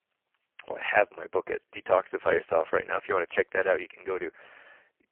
well, I have my book at Detoxify Yourself right now. If you want to check that out, you can go to